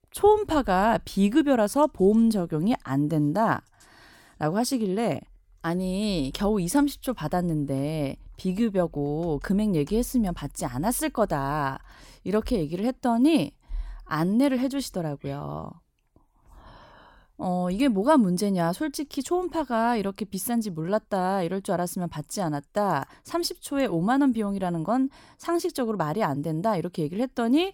초음파가 비급여라서 보험 적용이 안 된다라고 하시길래 아니 겨우 2 3 0조 받았는데 비급여고 금액 얘기했으면 받지 않았을 거다 이렇게 얘기를 했더니 안내를 해주시더라고요. 어, 이게 뭐가 문제냐. 솔직히 초음파가 이렇게 비싼지 몰랐다. 이럴 줄 알았으면 받지 않았다. 30초에 5만원 비용이라는 건 상식적으로 말이 안 된다. 이렇게 얘기를 했더니